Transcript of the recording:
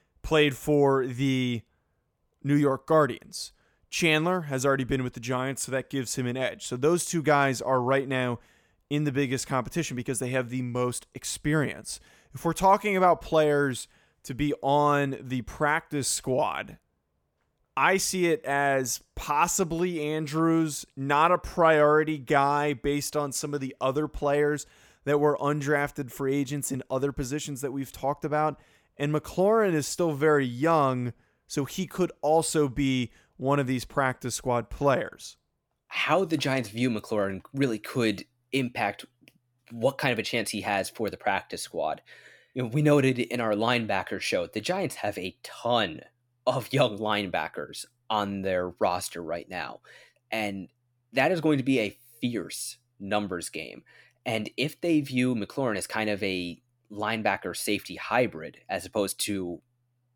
played for the New York Guardians. Chandler has already been with the Giants, so that gives him an edge. So, those two guys are right now. In the biggest competition because they have the most experience. If we're talking about players to be on the practice squad, I see it as possibly Andrews, not a priority guy based on some of the other players that were undrafted for agents in other positions that we've talked about. And McLaurin is still very young, so he could also be one of these practice squad players. How the Giants view McLaurin really could. Impact what kind of a chance he has for the practice squad. You know, we noted in our linebacker show, the Giants have a ton of young linebackers on their roster right now. And that is going to be a fierce numbers game. And if they view McLaurin as kind of a linebacker safety hybrid as opposed to